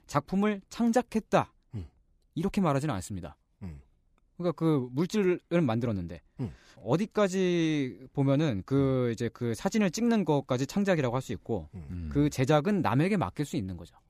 작품을 창작했다. 이렇게 말하지는 않습니다. 음. 그러니까 그 물질을 만들었는데 음. 어디까지 보면은 그 이제 그 사진을 찍는 것까지 창작이라고 할수 있고 음. 그 제작은 남에게 맡길 수 있는 거죠.